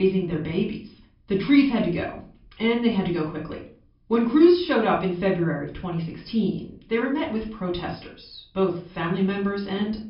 their babies. The trees had to go. And they had to go quickly. When Cruz showed up in February 2016, they were met with protesters, both family members and